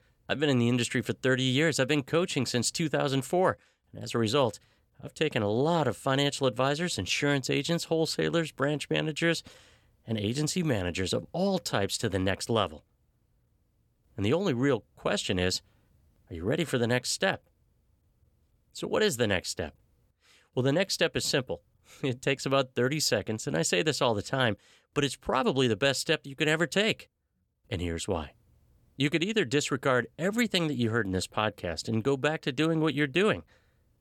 I've been in the industry for 30 years. I've been coaching since 2004. And as a result, I've taken a lot of financial advisors, insurance agents, wholesalers, branch managers, and agency managers of all types to the next level. And the only real question is are you ready for the next step? So what is the next step? Well, the next step is simple. It takes about 30 seconds, and I say this all the time, but it's probably the best step you could ever take. And here's why. You could either disregard everything that you heard in this podcast and go back to doing what you're doing.